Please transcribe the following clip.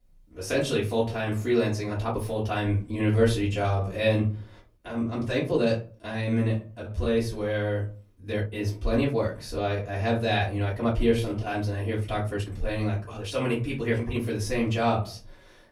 essentially full-time freelancing on top of full-time university job. And, I'm thankful that I am in a place where there is plenty of work. So I, I have that. You know, I come up here sometimes and I hear photographers complaining, like, oh, there's so many people here competing for the same jobs.